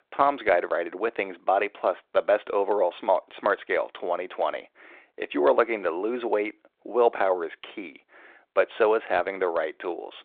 Tom's Guide rated Withings Body Plus the best overall smart, smart scale 2020. If you are looking to lose weight, willpower is key, but so is having the right tools.